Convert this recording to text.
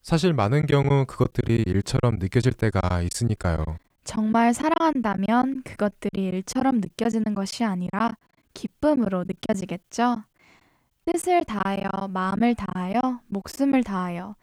사실 많은 경우 그것들이 일처럼 느껴질 때가 있으니까요. 정말 사랑한다면 그것들이 일처럼 느껴지는 것이 아니라 기쁨으로 느껴지겠죠? 뜻을 다하여 마음을 다하여 목숨을 다하여